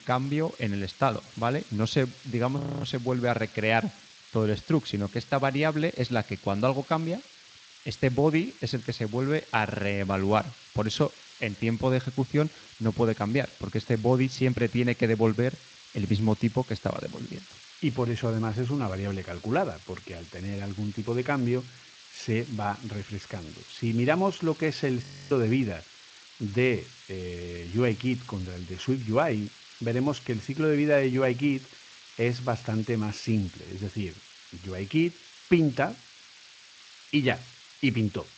cambio en el estado, ¿vale? No se, Digamos no se vuelve a recrear todo el struct, sino que esta variable es la que cuando algo cambia, este body es el que se vuelve a reevaluar. Por eso en tiempo de ejecución no puede cambiar, porque este body siempre tiene que devolver el mismo tipo que estaba devolviendo. Y por eso además es una variable calculada, porque al tener algún tipo de cambio se va refrescando. Si miramos lo que es el ciclo de vida de eh, UIKit contra el de Swift UI, veremos que el ciclo de vida de UIKit es bastante más simple, es decir, UIKit pinta y ya, y pintó,